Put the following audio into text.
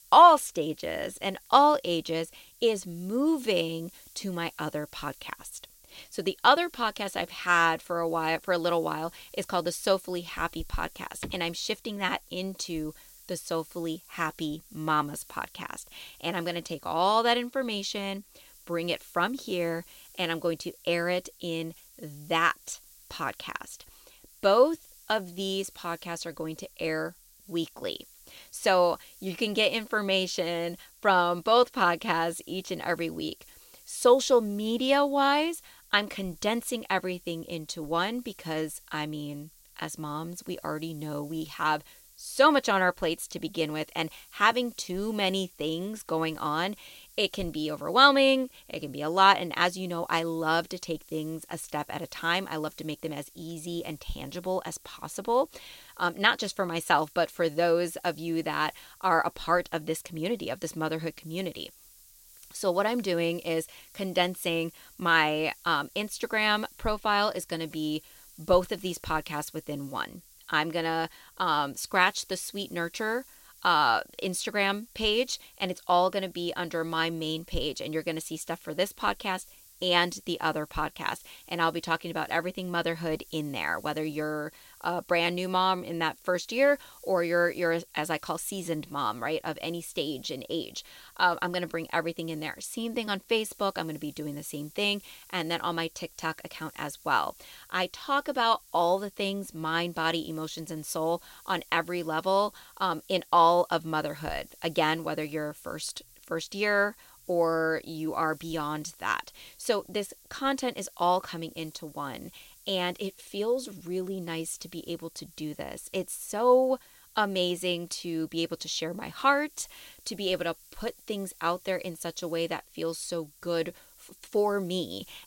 All stages and all ages is moving to my other podcast. So, the other podcast I've had for a while, for a little while, is called the Soulfully Happy podcast. And I'm shifting that into the Soulfully Happy Mama's podcast. And I'm going to take all that information, bring it from here, and I'm going to air it in that podcast. Both of these podcasts are going to air. Weekly. So you can get information from both podcasts each and every week. Social media wise, I'm condensing everything into one because, I mean, as moms, we already know we have so much on our plates to begin with and having too many things going on it can be overwhelming it can be a lot and as you know i love to take things a step at a time i love to make them as easy and tangible as possible um, not just for myself but for those of you that are a part of this community of this motherhood community so what i'm doing is condensing my um, instagram profile is going to be both of these podcasts within one I'm gonna um, scratch the Sweet Nurture uh, Instagram page, and it's all gonna be under my main page, and you're gonna see stuff for this podcast. And the other podcast, and I'll be talking about everything motherhood in there. Whether you're a brand new mom in that first year, or you're you're as I call seasoned mom, right, of any stage and age, uh, I'm gonna bring everything in there. Same thing on Facebook, I'm gonna be doing the same thing, and then on my TikTok account as well. I talk about all the things, mind, body, emotions, and soul on every level um, in all of motherhood. Again, whether you're first first year. Or you are beyond that. So, this content is all coming into one, and it feels really nice to be able to do this. It's so amazing to be able to share my heart, to be able to put things out there in such a way that feels so good f- for me